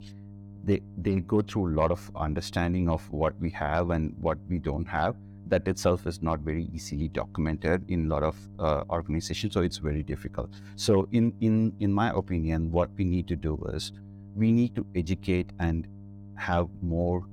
they go through a lot of understanding of what we have and what we don't have. That itself is not very easily documented in a lot of uh, organizations, so it's very difficult. So in in in my opinion, what we need to do is we need to educate and have more